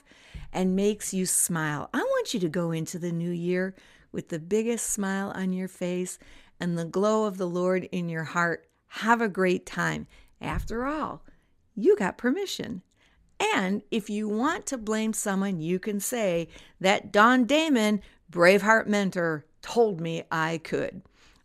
and makes you smile. I want you to go into the new year with the biggest smile on your face. And the glow of the Lord in your heart. Have a great time. After all, you got permission. And if you want to blame someone, you can say that Don Damon, Braveheart mentor, told me I could.